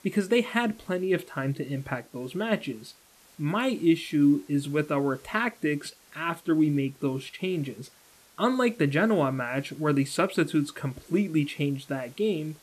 because they had plenty of time to impact those matches. My issue is with our tactics after we make those changes. Unlike the Genoa match where the substitutes completely changed that game,